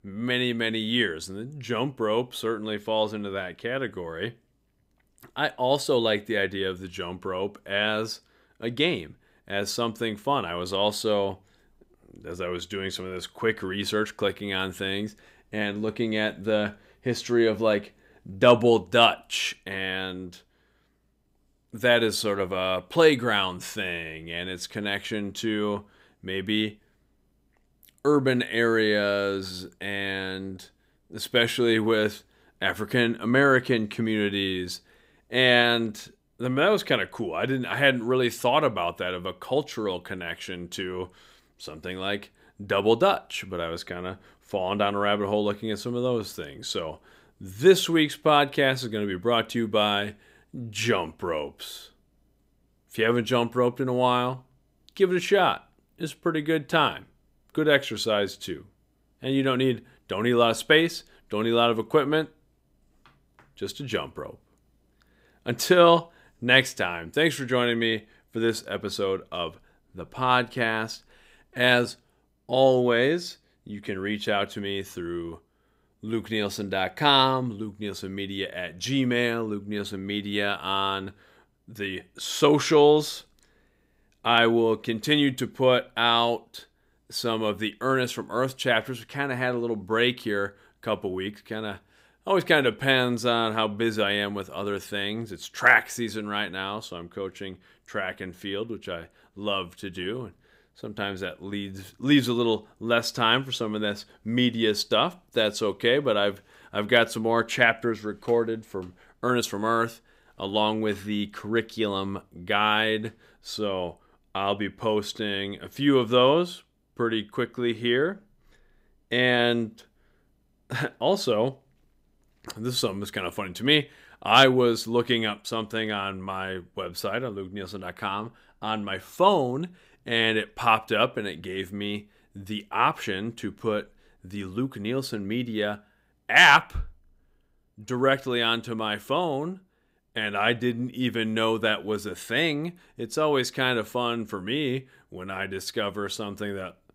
many, many years. And the jump rope certainly falls into that category. I also like the idea of the jump rope as a game as something fun i was also as i was doing some of this quick research clicking on things and looking at the history of like double dutch and that is sort of a playground thing and its connection to maybe urban areas and especially with african american communities and I mean, that was kind of cool. I didn't. I hadn't really thought about that of a cultural connection to something like double Dutch. But I was kind of falling down a rabbit hole looking at some of those things. So this week's podcast is going to be brought to you by jump ropes. If you haven't jump roped in a while, give it a shot. It's a pretty good time. Good exercise too. And you don't need. Don't need a lot of space. Don't need a lot of equipment. Just a jump rope. Until. Next time. Thanks for joining me for this episode of the podcast. As always, you can reach out to me through LukeNielsen.com, Luke Nielsen Media at Gmail, Luke Nielsen Media on the socials. I will continue to put out some of the earnest from earth chapters. We kinda had a little break here a couple weeks, kinda Always kind of depends on how busy I am with other things. It's track season right now, so I'm coaching track and field, which I love to do. And sometimes that leaves leaves a little less time for some of this media stuff. That's okay, but I've I've got some more chapters recorded from Ernest from Earth, along with the curriculum guide. So I'll be posting a few of those pretty quickly here, and also. This is something that's kind of funny to me. I was looking up something on my website, on LukeNielsen.com, on my phone, and it popped up and it gave me the option to put the Luke Nielsen Media app directly onto my phone, and I didn't even know that was a thing. It's always kind of fun for me when I discover something that,